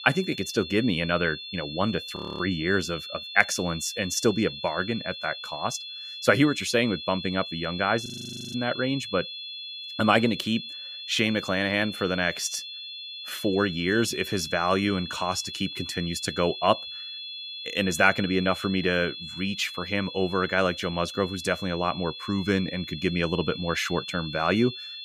I think they could still give me another, you know, one to three years of, of excellence and still be a bargain at that cost. So I hear what you're saying with bumping up the young guys in that range, but am I going to keep Shane McClanahan for the next four years if his value and cost to keep continues to go up? And is that going to be enough for me to reach for him over a guy like Joe Musgrove, who's definitely a lot more proven and could give me a little bit more short-term value?